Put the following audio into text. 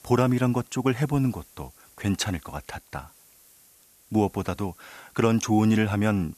보람이란 것 쪽을 해보는 것도 괜찮을 것 같았다. 무엇보다도 그런 좋은 일을 하면